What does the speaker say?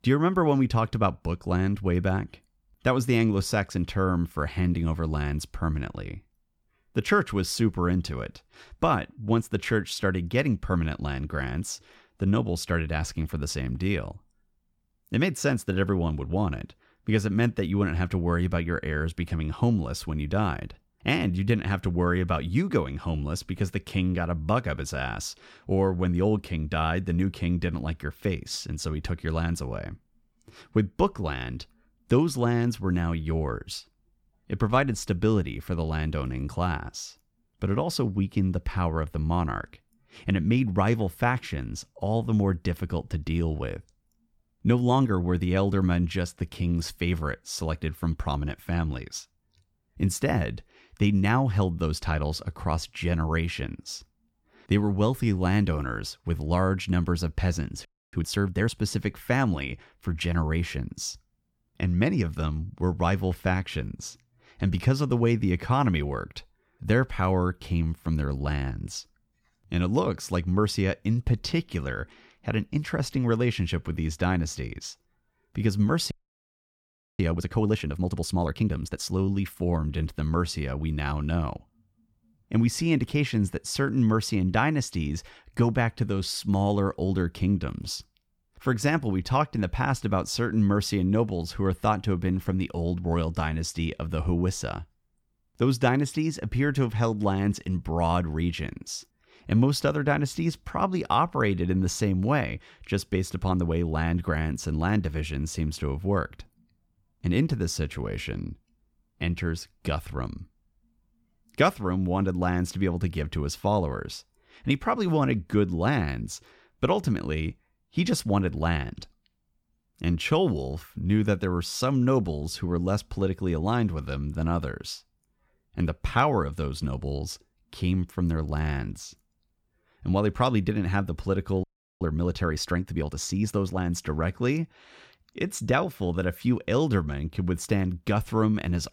Do you remember when we talked about bookland way back? That was the Anglo Saxon term for handing over lands permanently. The church was super into it. But once the church started getting permanent land grants, the nobles started asking for the same deal. It made sense that everyone would want it because it meant that you wouldn't have to worry about your heirs becoming homeless when you died, and you didn't have to worry about you going homeless because the king got a bug up his ass or when the old king died, the new king didn't like your face and so he took your lands away. With bookland, those lands were now yours. It provided stability for the landowning class, but it also weakened the power of the monarch, and it made rival factions all the more difficult to deal with. No longer were the eldermen just the king's favorites selected from prominent families. Instead, they now held those titles across generations. They were wealthy landowners with large numbers of peasants who had served their specific family for generations. And many of them were rival factions. And because of the way the economy worked, their power came from their lands. And it looks like Mercia, in particular, had an interesting relationship with these dynasties, because Mercia was a coalition of multiple smaller kingdoms that slowly formed into the Mercia we now know. And we see indications that certain Mercian dynasties go back to those smaller, older kingdoms. For example, we talked in the past about certain Mercian nobles who are thought to have been from the old royal dynasty of the Huissa. Those dynasties appear to have held lands in broad regions, and most other dynasties probably operated in the same way just based upon the way land grants and land divisions seems to have worked and Into this situation enters Guthrum Guthrum wanted lands to be able to give to his followers, and he probably wanted good lands, but ultimately. He just wanted land, and Cholwulf knew that there were some nobles who were less politically aligned with him than others, and the power of those nobles came from their lands. And while they probably didn't have the political or military strength to be able to seize those lands directly, it's doubtful that a few eldermen could withstand Guthrum and his